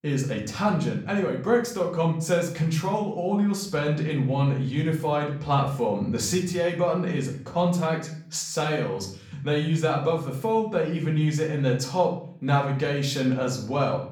is a tangent. Anyway, brex.com says control all your spend in one unified platform. The CTA button is contact. Sales. They use that above the fold. They even use it in the top navigation as well.